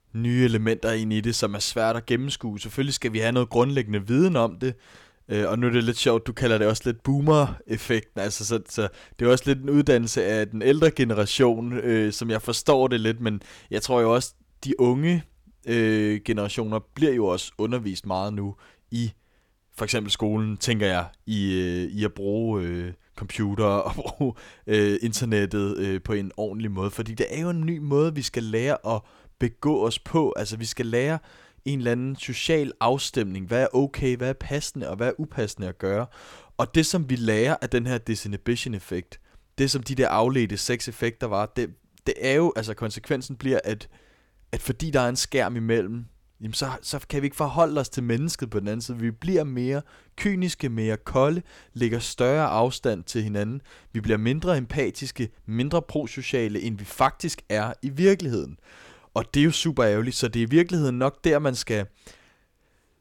Nye elementer ind i det Som er svært at gennemskue Selvfølgelig skal vi have noget grundlæggende viden om det Og nu er det lidt sjovt, du kalder det også lidt Boomer effekten Det er også lidt en uddannelse af den ældre generation Som jeg forstår det lidt Men jeg tror jo også, at de unge Generationer bliver jo også Undervist meget nu i for eksempel skolen, tænker jeg, i, i at bruge øh, computer og bruge øh, internettet øh, på en ordentlig måde. Fordi det er jo en ny måde, vi skal lære at begå os på. Altså vi skal lære en eller anden social afstemning. Hvad er okay, hvad er passende og hvad er upassende at gøre? Og det som vi lærer af den her disinhibition-effekt, det som de der afledte sex-effekter var, det, det er jo, altså konsekvensen bliver, at, at fordi der er en skærm imellem, Jamen så, så kan vi ikke forholde os til mennesket på den anden side. Vi bliver mere kyniske, mere kolde, lægger større afstand til hinanden. Vi bliver mindre empatiske, mindre prosociale, end vi faktisk er i virkeligheden. Og det er jo super ærgerligt. Så det er i virkeligheden nok der, man skal